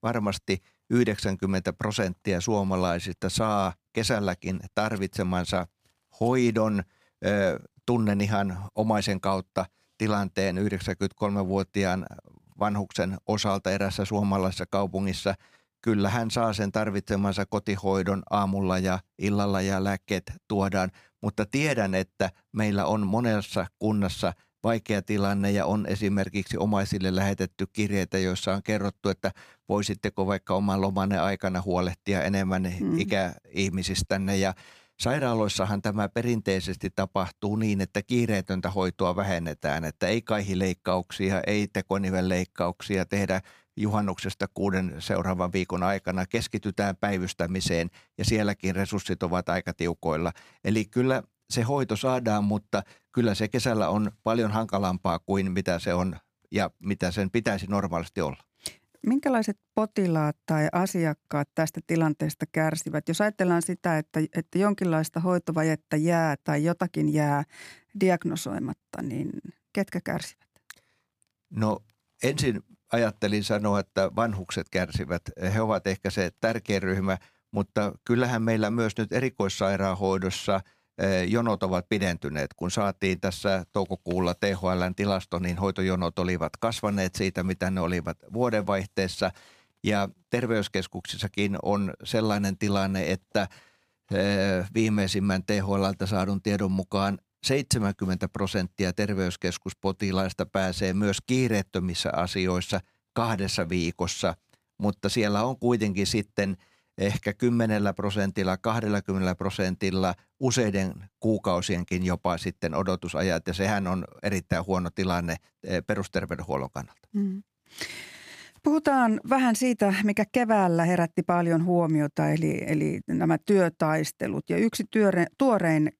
varmasti 90 prosenttia suomalaisista saa kesälläkin tarvitsemansa hoidon. Tunnen ihan omaisen kautta tilanteen 93-vuotiaan vanhuksen osalta erässä suomalaisessa kaupungissa. Kyllä hän saa sen tarvitsemansa kotihoidon aamulla ja illalla ja lääkkeet tuodaan. Mutta tiedän, että meillä on monessa kunnassa vaikea tilanne ja on esimerkiksi omaisille lähetetty kirjeitä, joissa on kerrottu, että voisitteko vaikka oman lomanne aikana huolehtia enemmän mm. ikäihmisistänne. Ja sairaaloissahan tämä perinteisesti tapahtuu niin, että kiireetöntä hoitoa vähennetään, että ei kaihileikkauksia, ei tekonivelleikkauksia tehdä. Juhannuksesta kuuden seuraavan viikon aikana keskitytään päivystämiseen ja sielläkin resurssit ovat aika tiukoilla. Eli kyllä se hoito saadaan, mutta kyllä se kesällä on paljon hankalampaa kuin mitä se on ja mitä sen pitäisi normaalisti olla. Minkälaiset potilaat tai asiakkaat tästä tilanteesta kärsivät? Jos ajatellaan sitä, että, että jonkinlaista hoitovajetta jää tai jotakin jää diagnosoimatta, niin ketkä kärsivät? No ensin ajattelin sanoa, että vanhukset kärsivät. He ovat ehkä se tärkeä ryhmä, mutta kyllähän meillä myös nyt erikoissairaanhoidossa jonot ovat pidentyneet. Kun saatiin tässä toukokuulla THLn tilasto, niin hoitojonot olivat kasvaneet siitä, mitä ne olivat vuodenvaihteessa. Ja terveyskeskuksissakin on sellainen tilanne, että viimeisimmän THLltä saadun tiedon mukaan 70 prosenttia terveyskeskuspotilaista pääsee myös kiireettömissä asioissa kahdessa viikossa, mutta siellä on kuitenkin sitten ehkä 10 prosentilla, 20 prosentilla useiden kuukausienkin jopa sitten odotusajat, ja sehän on erittäin huono tilanne perusterveydenhuollon kannalta. Mm. Puhutaan vähän siitä, mikä keväällä herätti paljon huomiota eli, eli nämä työtaistelut. Ja yksi tuorein